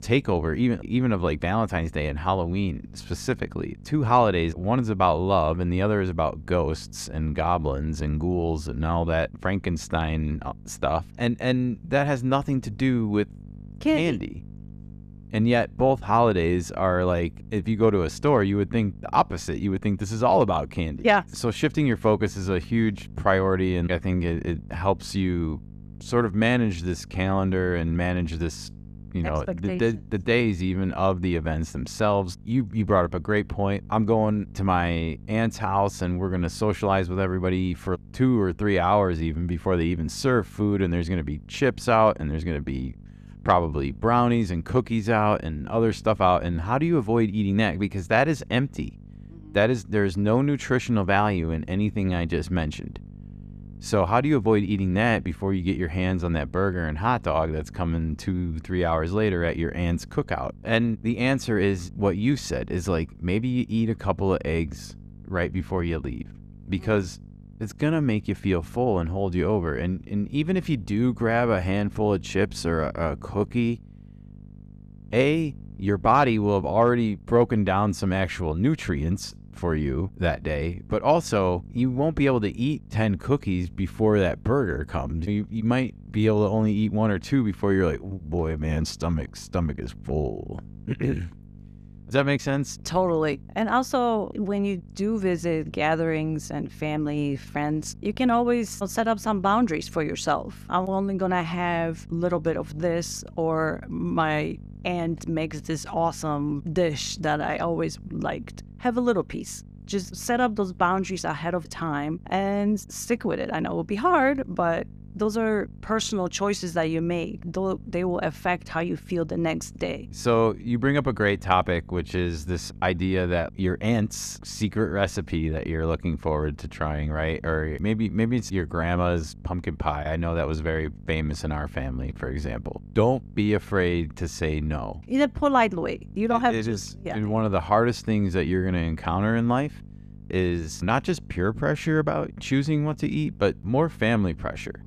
takeover even even of like valentines day and halloween specifically two holidays one is about love and the other is about ghosts and goblins and ghouls and all that frankenstein stuff and and that has nothing to do with candy, candy and yet both holidays are like if you go to a store you would think the opposite you would think this is all about candy yeah so shifting your focus is a huge priority and i think it, it helps you sort of manage this calendar and manage this you know the, the, the days even of the events themselves you you brought up a great point i'm going to my aunt's house and we're going to socialize with everybody for two or three hours even before they even serve food and there's going to be chips out and there's going to be probably brownies and cookies out and other stuff out and how do you avoid eating that because that is empty mm-hmm. that is there is no nutritional value in anything i just mentioned so how do you avoid eating that before you get your hands on that burger and hot dog that's coming 2 3 hours later at your aunt's cookout and the answer is what you said is like maybe you eat a couple of eggs right before you leave because mm-hmm it's going to make you feel full and hold you over and and even if you do grab a handful of chips or a, a cookie a your body will have already broken down some actual nutrients for you that day but also you won't be able to eat 10 cookies before that burger comes you, you might be able to only eat one or two before you're like oh boy man stomach stomach is full Does that make sense? Totally. And also, when you do visit gatherings and family, friends, you can always set up some boundaries for yourself. I'm only going to have a little bit of this, or my aunt makes this awesome dish that I always liked. Have a little piece. Just set up those boundaries ahead of time and stick with it. I know it will be hard, but. Those are personal choices that you make. Though they will affect how you feel the next day. So you bring up a great topic, which is this idea that your aunt's secret recipe that you're looking forward to trying, right? Or maybe maybe it's your grandma's pumpkin pie. I know that was very famous in our family, for example. Don't be afraid to say no in a polite way. You don't it, have it to, is yeah. it's one of the hardest things that you're going to encounter in life. Is not just pure pressure about choosing what to eat, but more family pressure.